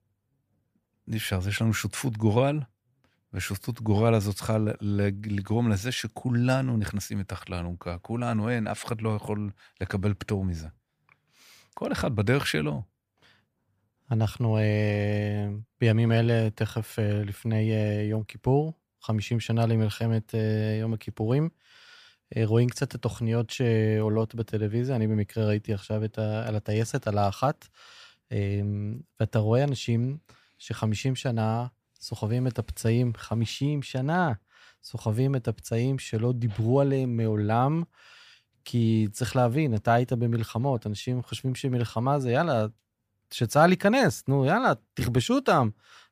אי אפשר, אז יש לנו שותפות גורל, ושותפות גורל הזאת צריכה לגרום לזה שכולנו נכנסים מתחת לענקה, כולנו, אין, אף אחד לא יכול לקבל פטור מזה. כל אחד בדרך שלו. אנחנו בימים אלה, תכף לפני יום כיפור, 50 שנה למלחמת יום הכיפורים. רואים קצת את התוכניות שעולות בטלוויזיה, אני במקרה ראיתי עכשיו את ה... על הטייסת, על האחת. ואתה רואה אנשים ש-50 שנה סוחבים את הפצעים, 50 שנה סוחבים את הפצעים שלא דיברו עליהם מעולם. כי צריך להבין, אתה היית במלחמות, אנשים חושבים שמלחמה זה יאללה, שצה"ל ייכנס, נו יאללה, תכבשו אותם.